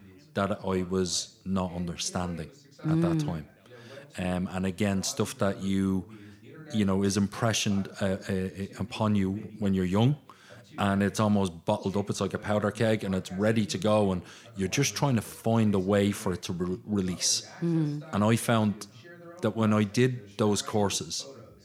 that I was not understanding at mm. that time, um, and again stuff that you you know is impressioned uh, uh, upon you when you're young and it's almost bottled up it's like a powder keg and it's ready to go and you're just trying to find a way for it to re- release mm-hmm. and i found that when i did those courses